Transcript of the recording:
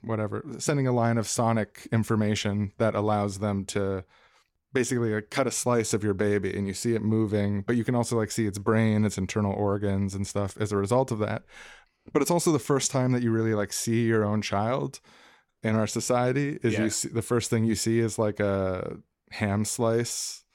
whatever sending a line of sonic information that allows them to basically cut a slice of your baby and you see it moving but you can also like see its brain its internal organs and stuff as a result of that but it's also the first time that you really like see your own child in our society is yeah. you see the first thing you see is like a ham slice